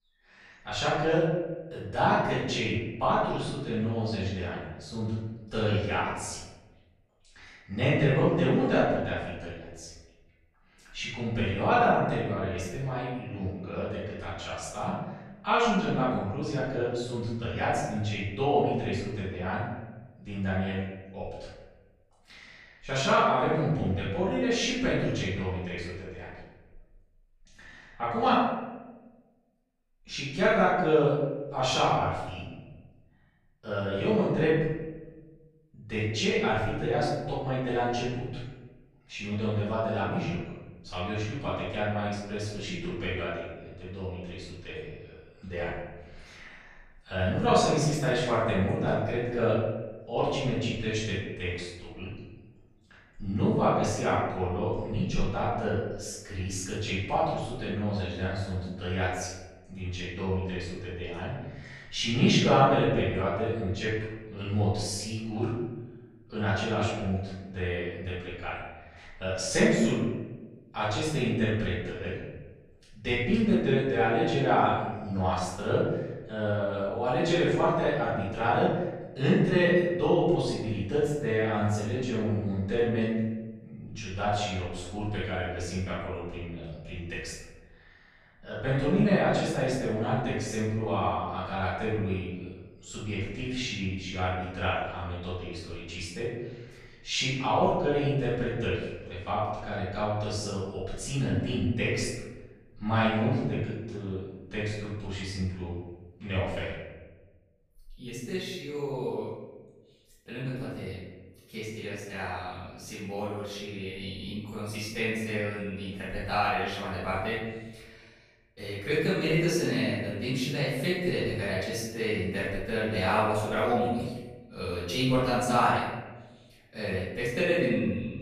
Așa că, dacă cei 490 de ani sunt tăiați, ne întrebăm de unde ar putea fi tăiați. Și cum perioada anterioară este mai lungă decât aceasta, ajungem la concluzia că sunt tăiați din cei 2300 de ani din Daniel 8. Și așa avem un punct de pornire și pentru cei 2300 de ani. Acum, și chiar dacă așa ar fi, eu mă întreb de ce ar fi tăiat tocmai de la început și nu de undeva de la mijloc, sau eu știu, poate chiar mai spre sfârșitul perioadei de 2300 de ani. Nu vreau să insist aici foarte mult, dar cred că oricine citește textul nu va găsi acolo niciodată scris că cei 490 de ani sunt tăiați. Din cei 2300 de ani, și nici că ambele perioade încep în mod sigur în același punct de, de plecare. Uh, sensul acestei interpretări depinde de, de alegerea noastră, uh, o alegere foarte arbitrară între două posibilități de a înțelege un, un termen ciudat și obscur pe care îl găsim pe acolo prin, uh, prin text. Pentru mine acesta este un alt exemplu a, a caracterului subiectiv și, și arbitrar a metodei istoriciste și a oricărei interpretări, de fapt, care caută să obțină din text mai mult decât textul pur și simplu ne oferă. Este și o. pe lângă toate chestiile astea, simboluri și inconsistențe în interpretare și așa mai departe. Cred că merită să ne gândim și la efectele pe care aceste interpretări le au asupra omului. Ce importanță are? Textele din